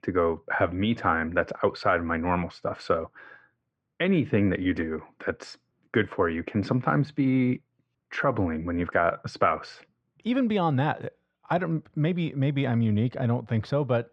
to go have me time that's outside of my normal stuff. So anything that you do that's good for you can sometimes be troubling when you've got a spouse. Even beyond that, I don't, maybe, maybe I'm unique. I don't think so. But